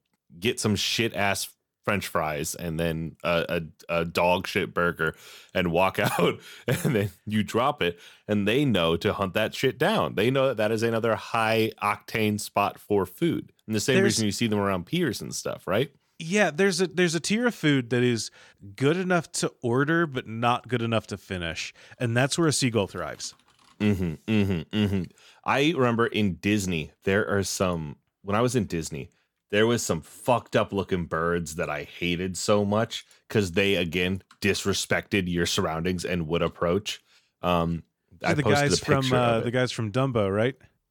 get some shit ass. French fries and then a, a, a dog shit burger and walk out and then you drop it and they know to hunt that shit down they know that that is another high octane spot for food and the same there's, reason you see them around piers and stuff right yeah there's a there's a tier of food that is good enough to order but not good enough to finish and that's where a seagull thrives mm-hmm, mm-hmm, mm-hmm. I remember in Disney there are some when I was in Disney there was some fucked up looking birds that i hated so much because they again disrespected your surroundings and would approach um, I the guys from uh, the guys from dumbo right